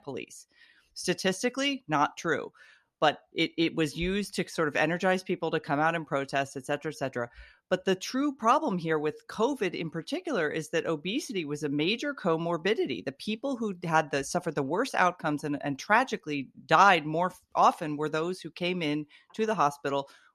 police statistically not true but it, it was used to sort of energize people to come out and protest et cetera et cetera but the true problem here with covid in particular is that obesity was a major comorbidity the people who had the, suffered the worst outcomes and, and tragically died more often were those who came in to the hospital